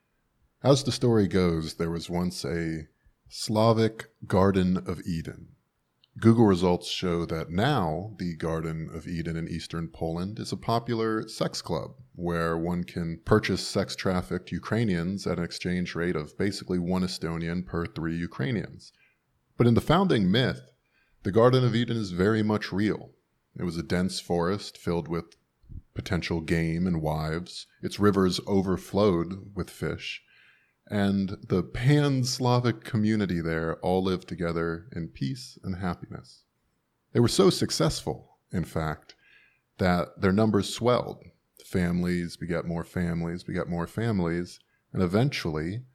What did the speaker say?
As the story goes, there was once a Slavic Garden of Eden. Google results show that now the Garden of Eden in eastern Poland is a popular sex club where one can purchase sex trafficked Ukrainians at an exchange rate of basically one Estonian per three Ukrainians. But in the founding myth, the Garden of Eden is very much real. It was a dense forest filled with potential game and wives, its rivers overflowed with fish. And the Pan-Slavic community there all lived together in peace and happiness. They were so successful, in fact, that their numbers swelled. Families begat more families, got more families, and eventually,